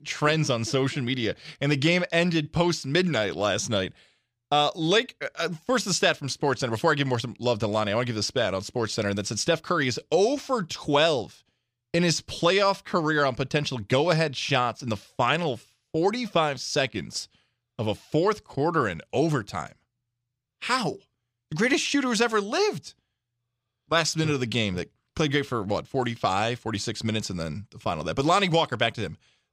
trends on social media and the game ended post midnight last night uh like uh, first the stat from sports center before i give more some love to lonnie i want to give a stat on sports center that said steph curry is over for 12 in his playoff career on potential go-ahead shots in the final 45 seconds of a fourth quarter in overtime how the greatest shooter who's ever lived last minute of the game that Played great for what 45 46 minutes and then the final that. But Lonnie Walker back to him,